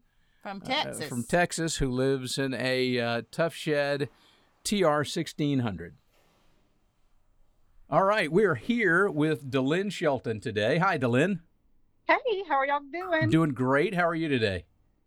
from texas uh, from texas who lives in a uh, tough shed tr 1600 all right we're here with delin shelton today hi delin Hey, how are y'all doing? Doing great. How are you today?